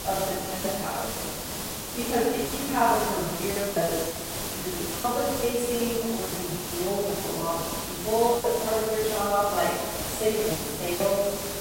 of the 10th house. Because if you have a career that is Really public facing, or you deal with a lot of people as part of your job, like say you're in sales